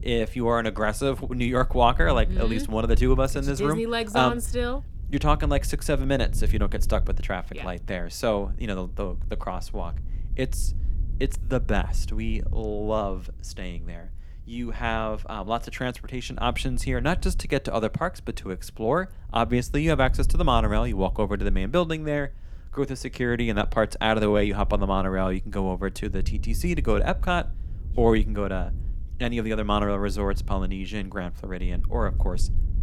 if you are an aggressive New York walker, like mm-hmm. at least one of the two of us Could in this Disney room. Legs um, on still? You're talking like six, seven minutes if you don't get stuck with the traffic yeah. light there. So, you know, the, the, the crosswalk. It's. It's the best. We love staying there. You have um, lots of transportation options here, not just to get to other parks, but to explore. Obviously, you have access to the monorail. You walk over to the main building there, go through the security, and that part's out of the way. You hop on the monorail. You can go over to the TTC to go to Epcot, or you can go to any of the other monorail resorts Polynesian, Grand Floridian, or of course